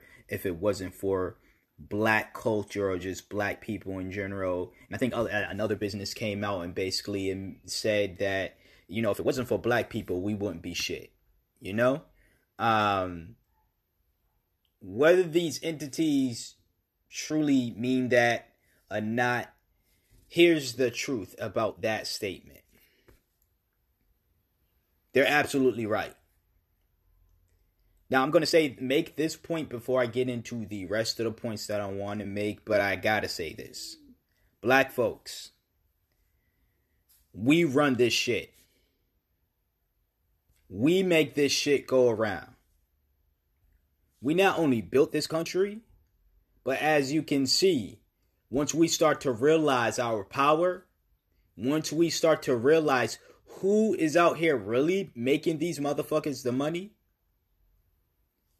If it wasn't for black culture or just black people in general. And I think other, another business came out and basically said that, you know, if it wasn't for black people, we wouldn't be shit. You know? Um, whether these entities truly mean that or not, here's the truth about that statement they're absolutely right. Now, I'm going to say, make this point before I get into the rest of the points that I want to make, but I got to say this. Black folks, we run this shit. We make this shit go around. We not only built this country, but as you can see, once we start to realize our power, once we start to realize who is out here really making these motherfuckers the money.